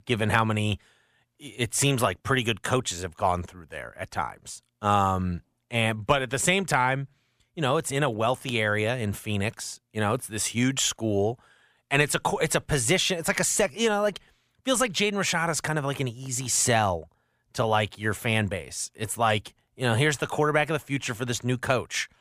Given how many, it seems like pretty good coaches have gone through there at times. Um, and but at the same time, you know, it's in a wealthy area in Phoenix. You know, it's this huge school, and it's a it's a position. It's like a sec. You know, like feels like Jaden Rashad is kind of like an easy sell to like your fan base. It's like, you know, here's the quarterback of the future for this new coach.